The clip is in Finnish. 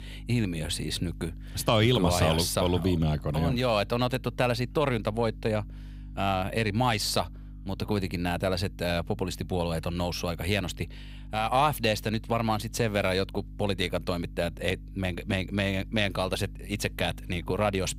ilmiö siis nyky. Sitä on nyky- ilmassa ollut, ollut viime aikoina. On, joo, on, että on otettu tällaisia torjuntavoittoja ää, eri maissa, mutta kuitenkin nämä tällaiset ää, populistipuolueet on noussut aika hienosti. Ää, AFDstä nyt varmaan sitten sen verran jotkut politiikan toimittajat, ei, me, me, me, me, meidän kaltaiset itsekäät niin